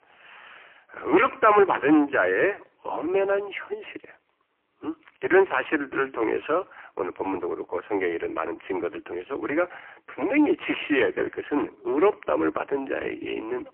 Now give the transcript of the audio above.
의롭담을 받은 자의 엄연한현실이에 응? 이런 사실들을 통해서 오늘 본문도 그렇고 성경에 이런 많은 증거들을 통해서 우리가 분명히 직시해야 될 것은 의롭담을 받은 자에게 있는